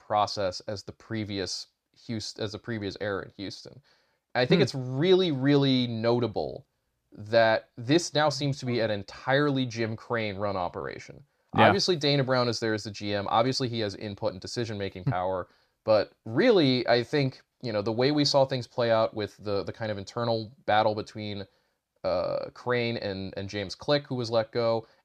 as the previous houston, as the previous era in houston i think hmm. it's really really notable that this now seems to be an entirely jim crane run operation yeah. obviously dana brown is there as the gm obviously he has input and decision making power but really i think you know the way we saw things play out with the the kind of internal battle between uh, Crane and, and James Click, who was let go,